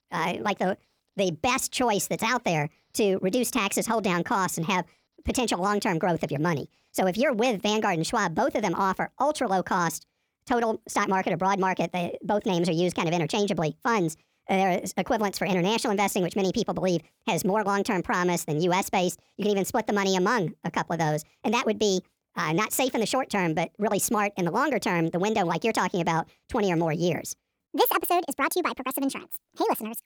Uh, like the, the best choice that's out there to reduce taxes, hold down costs, and have potential long term growth of your money. So, if you're with Vanguard and Schwab, both of them offer ultra low cost total stock market or broad market. They, both names are used kind of interchangeably. Funds. Uh, there are equivalents for international investing, which many people believe has more long term promise than US based. You can even split the money among a couple of those. And that would be uh, not safe in the short term, but really smart in the longer term, the window like you're talking about 20 or more years. This episode is brought to you by Progressive Insurance. Hey, listeners,